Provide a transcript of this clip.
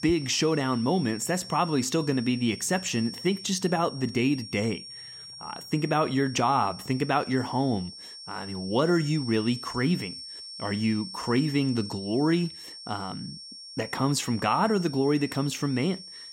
big showdown moments. That's probably still going to be the exception. Think just about the day to day. Think about your job. Think about your home. I mean, what are you really craving? Are you craving the glory um, that comes from God or the glory that comes from man?